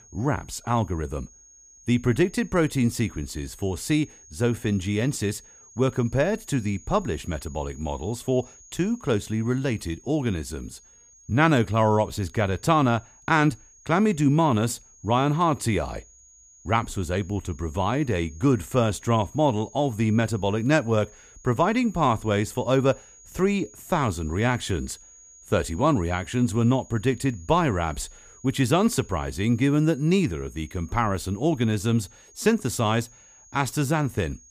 RAPS algorithm. The predicted protein sequences for C. zoophyensis were compared to the published metabolic models for two closely related organisms, Nanochloropsis gadatana and Chlamydomonas reinhardtii. RAPS was able to provide a good first draft model of the metabolic network, providing pathways for over 3000 reactions. 31 reactions were not predicted by RAPS. Which is unsurprising given that neither of the comparison organisms synthesize astaxanthin.